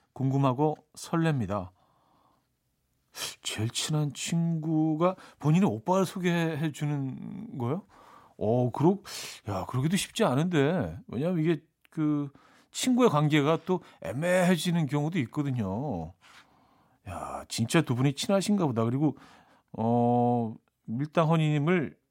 궁금하고 설렙니다. 제일 친한 친구가 본인의 오빠를 소개해 주는 거요? 예 어, 그러 야 그러기도 쉽지 않은데 왜냐하면 이게 그 친구의 관계가 또 애매해지는 경우도 있거든요. 야, 진짜 두 분이 친하신가 보다. 그리고, 어, 밀당허니님을